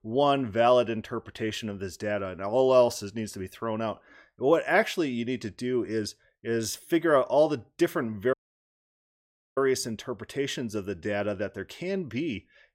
one valid interpretation of this data, and all else is, needs to be thrown out what actually you need to do is is figure out all the different various interpretations of the data that there can be